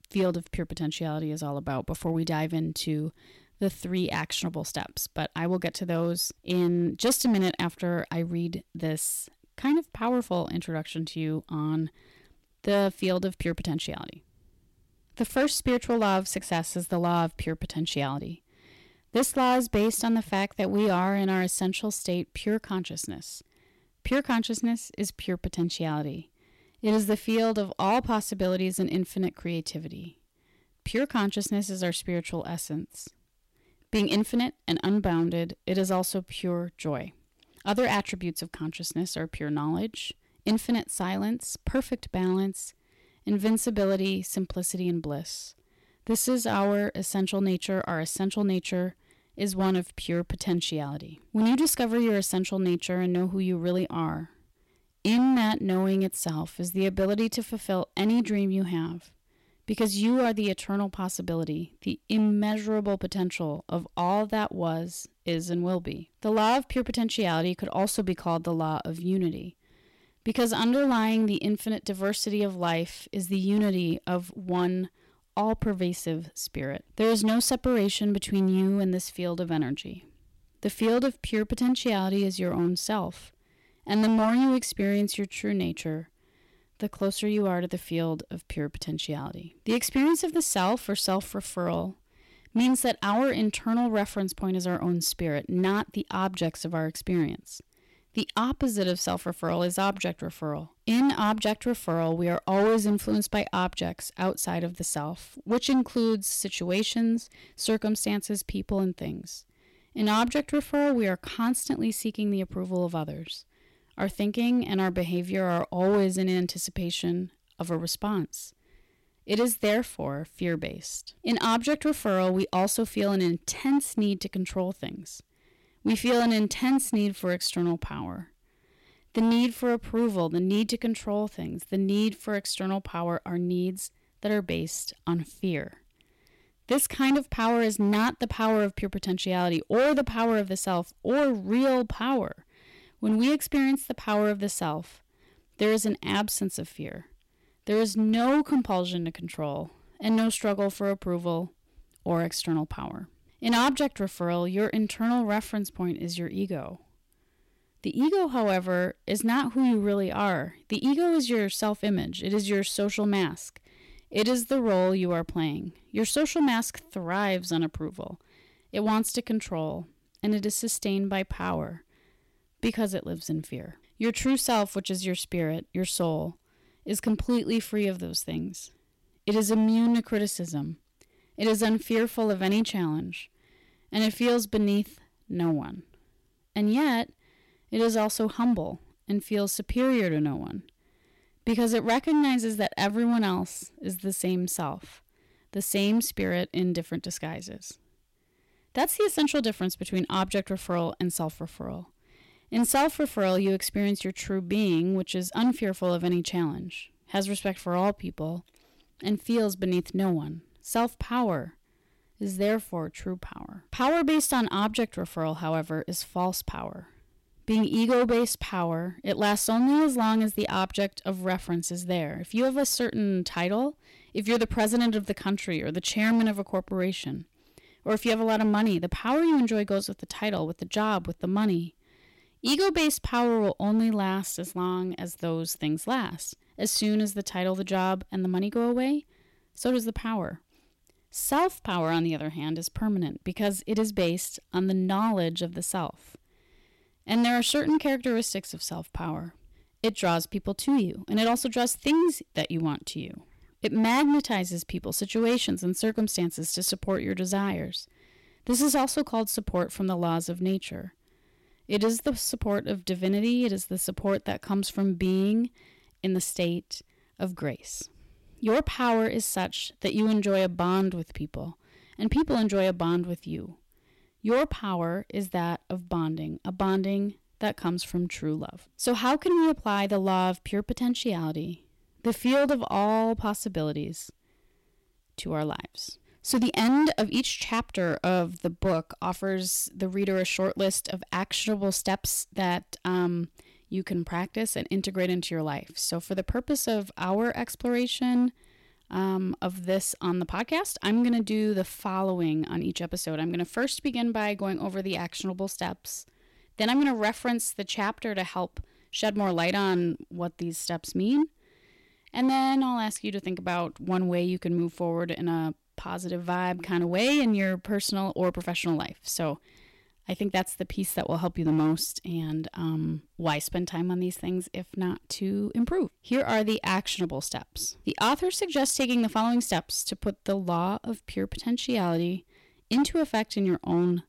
field of pure potentiality is all about before we dive into. The three actionable steps, but I will get to those in just a minute after I read this kind of powerful introduction to you on the field of pure potentiality. The first spiritual law of success is the law of pure potentiality. This law is based on the fact that we are in our essential state, pure consciousness. Pure consciousness is pure potentiality, it is the field of all possibilities and infinite creativity. Pure consciousness is our spiritual essence. Being infinite and unbounded, it is also pure joy. Other attributes of consciousness are pure knowledge, infinite silence, perfect balance, invincibility, simplicity, and bliss. This is our essential nature. Our essential nature is one of pure potentiality. When you discover your essential nature and know who you really are, in that knowing itself is the ability to fulfill any dream you have. Because you are the eternal possibility, the immeasurable potential of all that was, is, and will be. The law of pure potentiality could also be called the law of unity, because underlying the infinite diversity of life is the unity of one all pervasive spirit. There is no separation between you and this field of energy. The field of pure potentiality is your own self, and the more you experience your true nature, the closer you are to the field of pure potentiality. The experience of the self or self referral means that our internal reference point is our own spirit, not the objects of our experience. The opposite of self referral is object referral. In object referral, we are always influenced by objects outside of the self, which includes situations, circumstances, people, and things. In object referral, we are constantly seeking the approval of others. Our thinking and our behavior are always in anticipation of a response. It is therefore fear based. In object referral, we also feel an intense need to control things. We feel an intense need for external power. The need for approval, the need to control things, the need for external power are needs that are based on fear. This kind of power is not the power of pure potentiality or the power of the self or real power. When we experience the power of the self, there is an absence of fear. There is no compulsion to control and no struggle for approval or external power. In object referral, your internal reference point is your ego. The ego, however, is not who you really are. The ego is your self image, it is your social mask. It is the role you are playing. Your social mask thrives on approval, it wants to control, and it is sustained by power. Because it lives in fear. Your true self, which is your spirit, your soul, is completely free of those things. It is immune to criticism. It is unfearful of any challenge. And it feels beneath no one. And yet, it is also humble and feels superior to no one because it recognizes that everyone else is the same self, the same spirit in different disguises. That's the essential difference between object referral and self referral. In self referral, you experience your true being, which is unfearful of any challenge, has respect for all people, and feels beneath no one. Self power is therefore true power. Power based on object referral, however, is false power. Being ego based power, it lasts only as long as the object of reference is there. If you have a certain title, if you're the president of the country or the chairman of a corporation, or if you have a lot of money, the power you enjoy goes with the title, with the job, with the money. Ego based power will only last as long as those things last. As soon as the title, the job, and the money go away, so does the power. Self power, on the other hand, is permanent because it is based on the knowledge of the self. And there are certain characteristics of self power it draws people to you, and it also draws things that you want to you. It magnetizes people, situations, and circumstances to support your desires. This is also called support from the laws of nature. It is the support of divinity. It is the support that comes from being in the state of grace. Your power is such that you enjoy a bond with people, and people enjoy a bond with you. Your power is that of bonding, a bonding that comes from true love. So, how can we apply the law of pure potentiality, the field of all possibilities, to our lives? So, the end of each chapter of the book offers the reader a short list of actionable steps that um, you can practice and integrate into your life. So, for the purpose of our exploration um, of this on the podcast, I'm going to do the following on each episode. I'm going to first begin by going over the actionable steps, then, I'm going to reference the chapter to help shed more light on what these steps mean. And then, I'll ask you to think about one way you can move forward in a positive vibe kind of way in your personal or professional life so i think that's the piece that will help you the most and um, why spend time on these things if not to improve here are the actionable steps the author suggests taking the following steps to put the law of pure potentiality into effect in your own